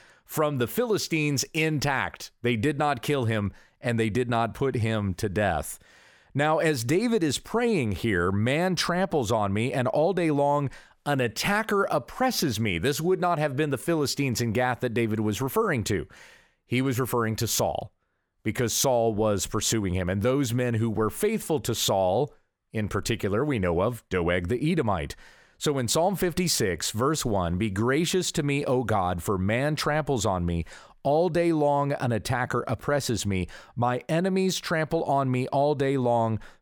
from the Philistines intact. They did not kill him and they did not put him to death. Now, as David is praying here, man tramples on me, and all day long an attacker oppresses me. This would not have been the Philistines in Gath that David was referring to. He was referring to Saul, because Saul was pursuing him. And those men who were faithful to Saul, in particular, we know of Doeg the Edomite. So in Psalm 56, verse 1, be gracious to me, O God, for man tramples on me. All day long, an attacker oppresses me. My enemies trample on me all day long,